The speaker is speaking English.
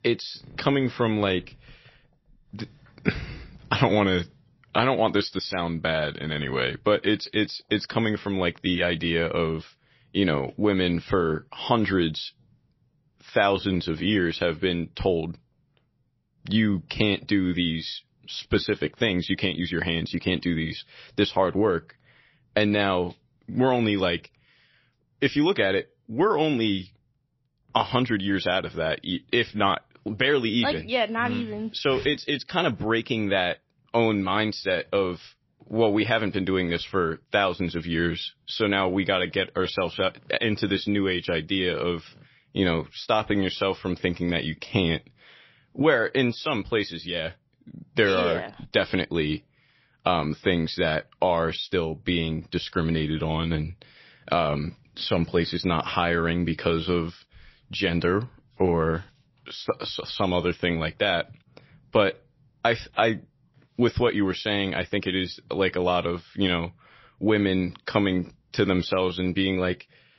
it's coming from like i don't want to i don't want this to sound bad in any way but it's it's it's coming from like the idea of you know women for hundreds thousands of years have been told you can't do these specific things you can't use your hands you can't do these this hard work and now we're only like, if you look at it, we're only hundred years out of that, if not barely even, like, yeah, not mm-hmm. even so it's it's kind of breaking that own mindset of, well, we haven't been doing this for thousands of years, so now we gotta get ourselves into this new age idea of you know stopping yourself from thinking that you can't, where in some places, yeah, there yeah. are definitely. Um, things that are still being discriminated on, and um, some places not hiring because of gender or st- st- some other thing like that. But I, I, with what you were saying, I think it is like a lot of, you know, women coming to themselves and being like,